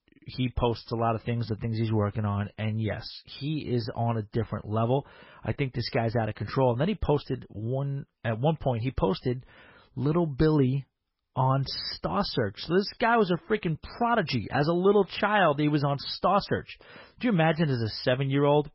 he posts a lot of things, the things he's working on. And yes, he is on a different level. I think this guy's out of control. And then he posted one at one point. He posted little Billy on Star Search. This guy was a freaking prodigy as a little child. He was on Star Search. Do you imagine as a seven-year-old?